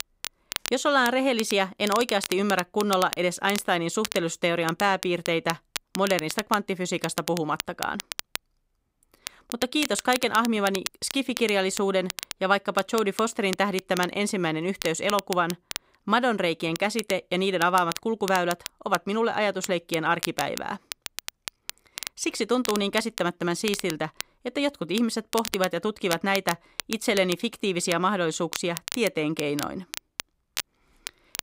Jos ollaan rehellisiä, en oikeasti ymmärrä kunnolla edes Einsteinin suhteellusteorian pääpiirteitä modernista kvanttifysiikasta puhumattakaan. Mutta kiitos kaiken ahmivani skifikirjallisuuden ja vaikkapa Jodie Fosterin tähdittämän ensimmäinen yhteyselokuvan, Madonreikien käsite ja niiden avaamat kulkuväylät ovat minulle ajatusleikkien arkipäivää. Siksi tuntuu niin käsittämättömän siistiltä, että jotkut ihmiset pohtivat ja tutkivat näitä itselleni fiktiivisiä mahdollisuuksia tieteen keinoin.